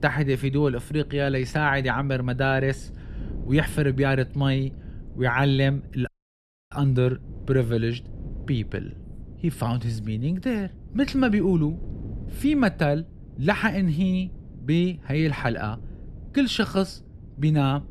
في دول افريقيا ليساعد يعمر مدارس ويحفر بيارة مي ويعلم الاندر بريفيليجد بيبل هي found his meaning there مثل ما بيقولوا في مثل لح انهي بهي الحلقه كل شخص بينام